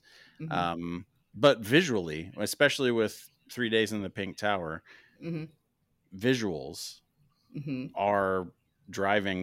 Mm-hmm. Um, but visually, especially with Three Days in the Pink Tower, mm-hmm. visuals mm-hmm. are